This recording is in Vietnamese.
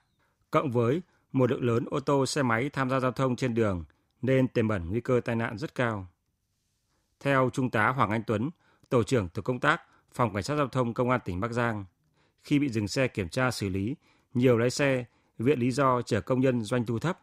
cộng với một lượng lớn ô tô xe máy tham gia giao thông trên đường nên tiềm ẩn nguy cơ tai nạn rất cao. Theo Trung tá Hoàng Anh Tuấn, Tổ trưởng Tổ công tác Phòng Cảnh sát Giao thông Công an tỉnh Bắc Giang, khi bị dừng xe kiểm tra xử lý, nhiều lái xe viện lý do chở công nhân doanh thu thấp,